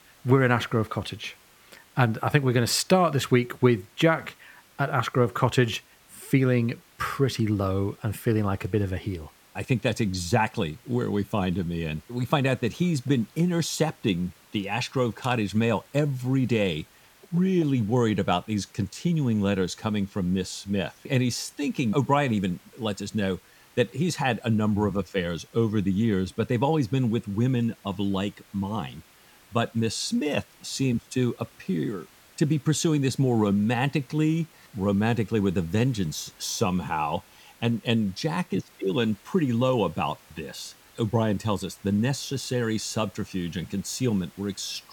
we're in Ashgrove Cottage, and I think we're going to start this week with Jack at Ashgrove Cottage, feeling pretty low and feeling like a bit of a heel. I think that's exactly where we find him. In we find out that he's been intercepting the Ashgrove Cottage mail every day, really worried about these continuing letters coming from Miss Smith, and he's thinking. O'Brien even lets us know that he's had a number of affairs over the years but they've always been with women of like mind but miss smith seems to appear to be pursuing this more romantically romantically with a vengeance somehow and and jack is feeling pretty low about this o'brien tells us the necessary subterfuge and concealment were